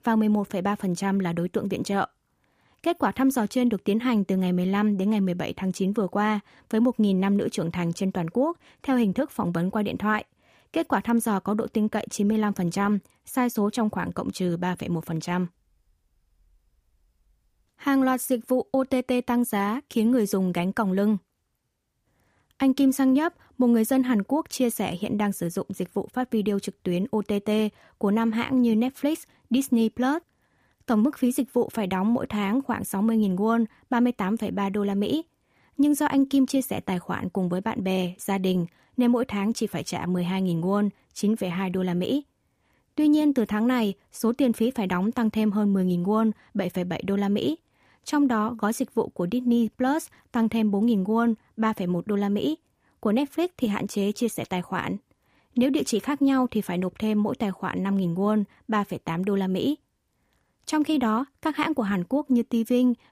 và 11,3% là đối tượng viện trợ. Kết quả thăm dò trên được tiến hành từ ngày 15 đến ngày 17 tháng 9 vừa qua với 1.000 nam nữ trưởng thành trên toàn quốc theo hình thức phỏng vấn qua điện thoại. Kết quả thăm dò có độ tin cậy 95%, sai số trong khoảng cộng trừ 3,1%. Hàng loạt dịch vụ OTT tăng giá khiến người dùng gánh còng lưng. Anh Kim Sang Nhấp, một người dân Hàn Quốc chia sẻ hiện đang sử dụng dịch vụ phát video trực tuyến OTT của năm hãng như Netflix, Disney Plus, tổng mức phí dịch vụ phải đóng mỗi tháng khoảng 60.000 won, 38,3 đô la Mỹ. Nhưng do anh Kim chia sẻ tài khoản cùng với bạn bè, gia đình, nên mỗi tháng chỉ phải trả 12.000 won, 9,2 đô la Mỹ. Tuy nhiên, từ tháng này, số tiền phí phải đóng tăng thêm hơn 10.000 won, 7,7 đô la Mỹ. Trong đó, gói dịch vụ của Disney Plus tăng thêm 4.000 won, 3,1 đô la Mỹ. Của Netflix thì hạn chế chia sẻ tài khoản. Nếu địa chỉ khác nhau thì phải nộp thêm mỗi tài khoản 5.000 won, 3,8 đô la Mỹ. Trong khi đó, các hãng của Hàn Quốc như Tving